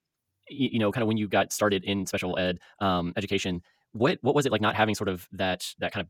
y- you know, kind of when you got started in special ed um, education. What, what was it like not having sort of that that kind of